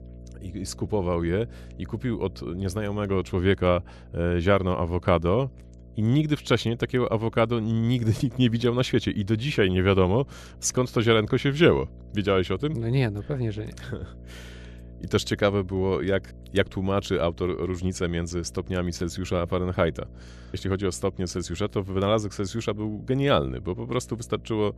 i skupował je i kupił od nieznajomego człowieka ziarno awokado i nigdy wcześniej takiego awokado nigdy nikt nie widział na świecie i do dzisiaj nie wiadomo skąd to ziarenko się wzięło wiedziałeś o tym no nie no pewnie że nie i też ciekawe było jak jak tłumaczy autor różnicę między stopniami Celsjusza a Fahrenheita. Jeśli chodzi o stopnie Celsjusza, to wynalazek Celsjusza był genialny, bo po prostu wystarczyło